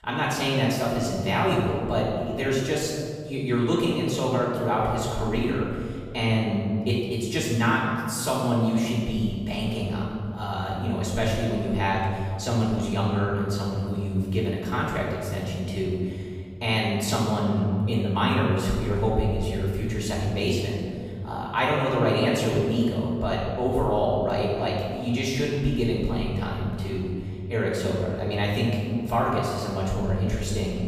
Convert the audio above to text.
I'm not saying that stuff is invaluable, but there's just. You're looking at Sogard throughout his career, and it, it's just not someone you should be banking on. Uh, you know, especially when you have someone who's younger and someone who you've given a contract extension to, and someone in the minors who you're hoping is your future second baseman. Uh, I don't know the right answer with Nico, but overall, right, like you just shouldn't be giving playing time to Eric Sogard. I mean, I think Vargas is a much more interesting.